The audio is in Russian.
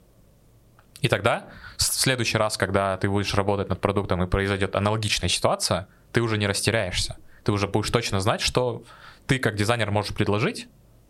И тогда в следующий раз, когда ты будешь работать над продуктом и произойдет аналогичная ситуация, ты уже не растеряешься. Ты уже будешь точно знать, что ты как дизайнер можешь предложить